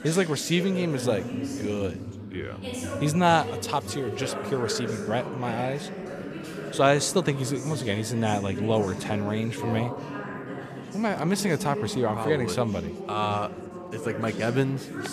His like receiving game is like good. Yeah. He's not a top tier just pure receiving threat in my eyes. So I still think he's like, once again he's in that like lower ten range for yeah. me. Who am I? am missing a top receiver. I'm Probably. forgetting somebody. Uh, it's like Mike Evans.